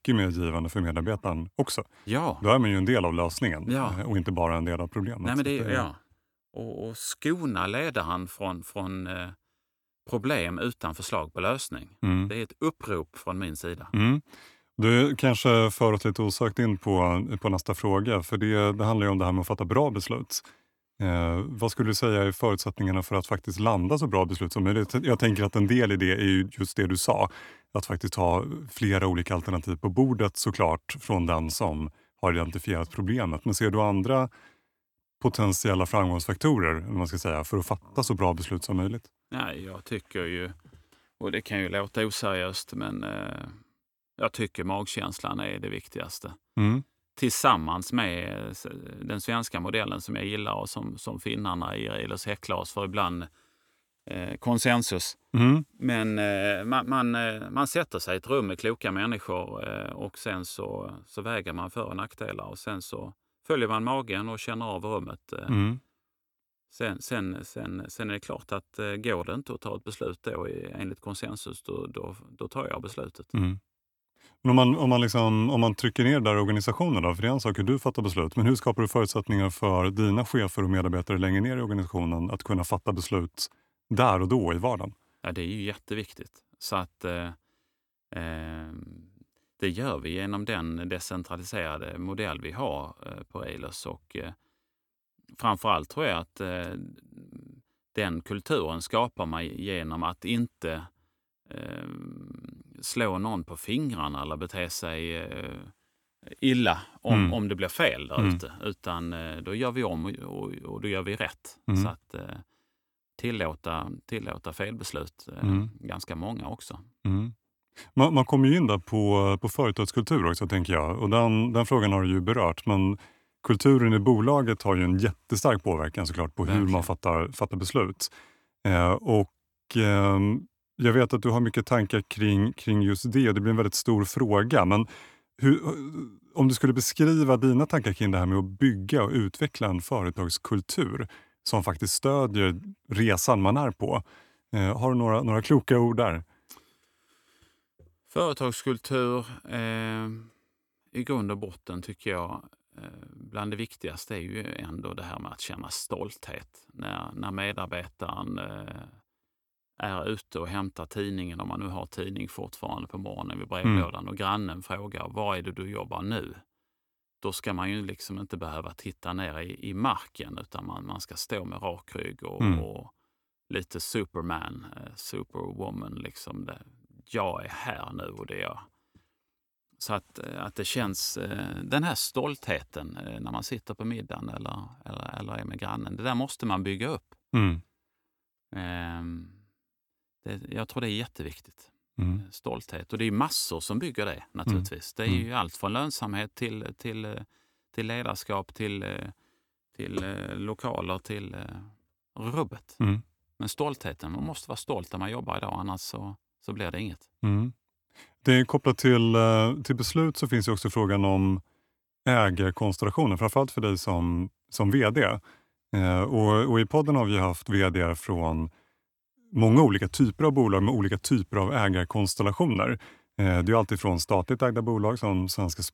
mer givande för medarbetaren också. Ja. Då är man ju en del av lösningen ja. och inte bara en del av problemet. Nej, men det, ja, och, och skona han från, från eh, problem utan förslag på lösning. Mm. Det är ett upprop från min sida. Mm. Du kanske för att lite osökt in på, på nästa fråga, för det, det handlar ju om det här med att fatta bra beslut. Eh, vad skulle du säga är förutsättningarna för att faktiskt landa så bra beslut som möjligt? Jag tänker att en del i det är just det du sa, att faktiskt ha flera olika alternativ på bordet såklart, från den som har identifierat problemet. Men ser du andra potentiella framgångsfaktorer, om man ska säga, för att fatta så bra beslut som möjligt? Nej, jag tycker ju, och det kan ju låta oseriöst, men, eh... Jag tycker magkänslan är det viktigaste mm. tillsammans med den svenska modellen som jag gillar och som, som finnarna i Rilos häck för ibland eh, konsensus. Mm. Men eh, man, man, man sätter sig i ett rum med kloka människor eh, och sen så, så väger man för och nackdelar och sen så följer man magen och känner av rummet. Mm. Sen, sen, sen, sen är det klart att går det inte att ta ett beslut då, i, enligt konsensus, då, då, då tar jag beslutet. Mm. Om man, om, man liksom, om man trycker ner där i organisationen, då, för det är en sak du fattar beslut. Men hur skapar du förutsättningar för dina chefer och medarbetare längre ner i organisationen att kunna fatta beslut där och då i vardagen? Ja, det är ju jätteviktigt. Så att, eh, det gör vi genom den decentraliserade modell vi har på Eilers. Och eh, framförallt tror jag att eh, den kulturen skapar man genom att inte... Eh, slå någon på fingrarna eller bete sig uh, illa om, mm. om det blir fel där ute. Mm. Utan uh, då gör vi om och, och, och då gör vi rätt. Mm. Så att uh, tillåta, tillåta felbeslut uh, mm. ganska många också. Mm. Man, man kommer ju in där på, på företagskultur också, tänker jag. och den, den frågan har du berört. Men kulturen i bolaget har ju en jättestark påverkan såklart på det hur man fattar, fattar beslut. Uh, och uh, jag vet att du har mycket tankar kring, kring just det, och det blir en väldigt stor fråga. men hur, Om du skulle beskriva dina tankar kring det här med att bygga och utveckla en företagskultur som faktiskt stödjer resan man är på. Eh, har du några, några kloka ord där? Företagskultur eh, i grund och botten, tycker jag... Eh, bland det viktigaste är ju ändå det här med att känna stolthet när, när medarbetaren eh, är ute och hämtar tidningen, om man nu har tidning fortfarande på morgonen vid brevlådan mm. och grannen frågar, vad är det du jobbar nu? Då ska man ju liksom inte behöva titta ner i, i marken utan man, man ska stå med rak rygg och, mm. och lite superman, eh, superwoman. liksom. Det. Jag är här nu och det är jag. Så att, att det känns, eh, den här stoltheten eh, när man sitter på middagen eller, eller, eller är med grannen, det där måste man bygga upp. Mm. Eh, det, jag tror det är jätteviktigt. Mm. Stolthet. Och det är massor som bygger det naturligtvis. Mm. Det är ju allt från lönsamhet till, till, till ledarskap, till, till lokaler, till rubbet. Mm. Men stoltheten. Man måste vara stolt när man jobbar idag, annars så, så blir det inget. Mm. Det är Kopplat till, till beslut så finns det också frågan om ägerkonstruktionen Framförallt för dig som, som VD. Och, och I podden har vi haft VD från många olika typer av bolag med olika typer av ägarkonstellationer. Det är från statligt ägda bolag som Svenska